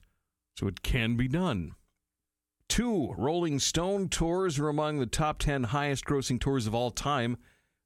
so it can be done two rolling stone tours are among the top 10 highest-grossing tours of all time